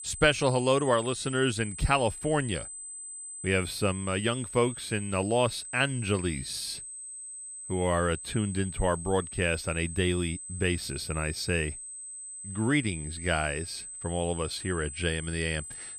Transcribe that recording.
Special hello to our listeners in California. We have some uh, young folks in uh, Los Angeles who are uh, tuned into our broadcast on a daily basis. And I say, Greetings, guys, from all of us here at JM in the AM.